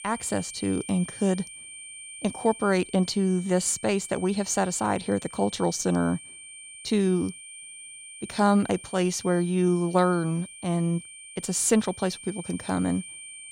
access to and could incorporate into this space that we have set aside here at the Cultural Center. To become a place where you learn and it's a central place where people can come and,